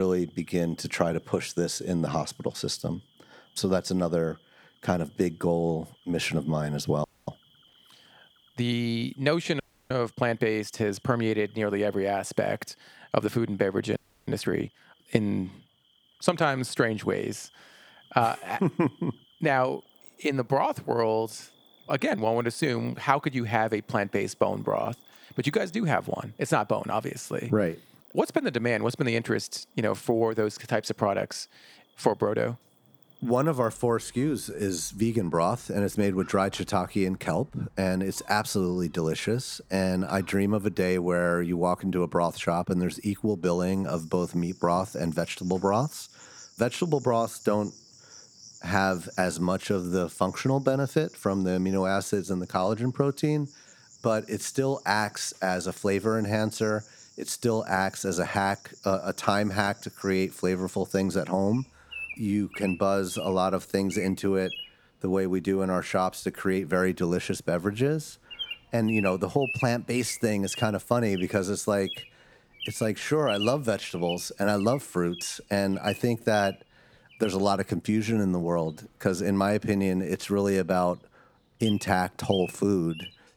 begin to try to push this in the hospital system. So that's another kind of big goal mission of mine as well. The notion of plant based has permeated nearly every aspect of the food and beverage industry in sometimes strange ways. Uh, now, in the broth world, again, one would assume how could you have a plant based bone broth? But you guys do have one. It's not bone, obviously. Right. What's been the demand? What's been the interest, you know, for those types of products for brodo? One of our four SKUs is vegan broth and it's made with dried shiitake and kelp and it's absolutely delicious and I dream of a day where you walk into a broth shop and there's equal billing of both meat broth and vegetable broths. Vegetable broths don't have as much of the functional benefit from the amino acids and the collagen protein, but it still acts as a flavor enhancer it still acts as a hack a time hack to create flavorful things at home you can buzz a lot of things into it the way we do in our shops to create very delicious beverages and you know the whole plant-based thing is kind of funny because it's like it's like sure i love vegetables and i love fruits and i think that there's a lot of confusion in the world cuz in my opinion it's really about intact whole food